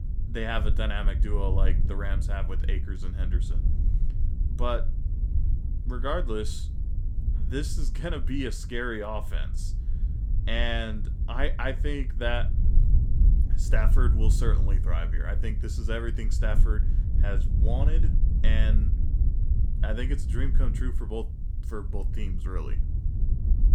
they have a dynamic duo like the Rams have with Acres and Henderson. But regardless, this is going to be a scary offense and I I think that Stafford will certainly thrive here. I think this is everything Stafford has wanted, and I think it's a dream come true for both for both teams really